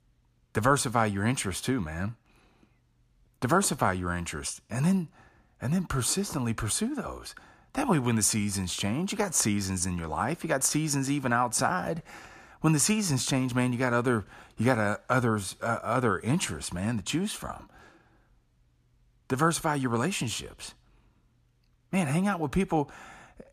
Diversify your interests too, man. Diversify your interests and then and then persistently pursue those. That way when the seasons change, you got seasons in your life. You got seasons even outside. When the seasons change, man, you got other you got a, other's a, other interests, man, to choose from. Diversify your relationships. Man, hang out with people